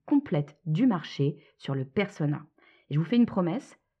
complète du marché sur le persona. Et je vous fais une promesse